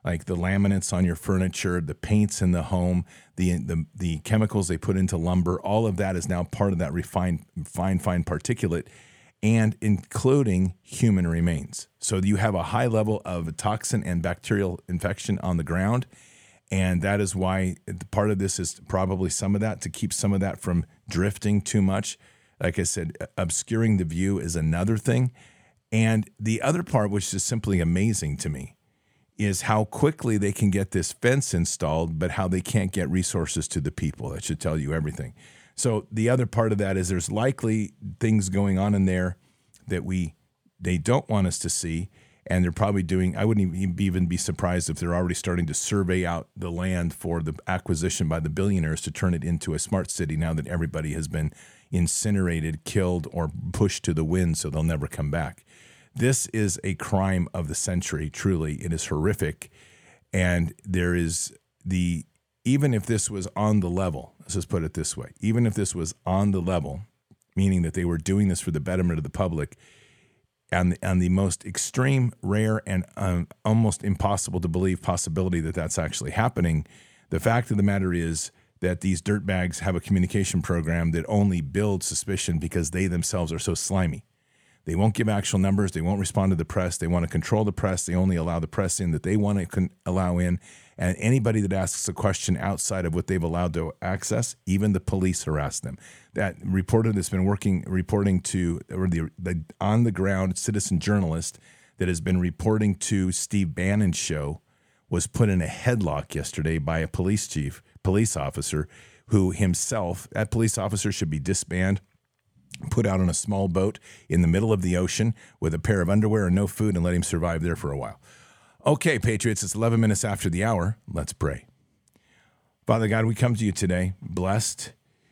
like the laminates on your furniture, the paints in the home, the the, the chemicals they put into lumber, all of that is now part of that refined fine fine particulate. And including human remains. So, you have a high level of a toxin and bacterial infection on the ground. And that is why part of this is probably some of that to keep some of that from drifting too much. Like I said, obscuring the view is another thing. And the other part, which is simply amazing to me, is how quickly they can get this fence installed, but how they can't get resources to the people. That should tell you everything. So the other part of that is there's likely things going on in there that we they don't want us to see, and they're probably doing. I wouldn't even be surprised if they're already starting to survey out the land for the acquisition by the billionaires to turn it into a smart city. Now that everybody has been incinerated, killed, or pushed to the wind, so they'll never come back. This is a crime of the century. Truly, it is horrific, and there is the. Even if this was on the level, let's just put it this way even if this was on the level, meaning that they were doing this for the betterment of the public, and, and the most extreme, rare, and um, almost impossible to believe possibility that that's actually happening, the fact of the matter is that these dirtbags have a communication program that only builds suspicion because they themselves are so slimy. They won't give actual numbers, they won't respond to the press, they wanna control the press, they only allow the press in that they wanna con- allow in. And anybody that asks a question outside of what they've allowed to access, even the police harass them. That reporter that's been working, reporting to, or the, the on-the-ground citizen journalist that has been reporting to Steve Bannon's show, was put in a headlock yesterday by a police chief, police officer, who himself, that police officer should be disbanded, put out on a small boat in the middle of the ocean with a pair of underwear and no food, and let him survive there for a while. Okay, Patriots, it's 11 minutes after the hour. Let's pray. Father God, we come to you today, blessed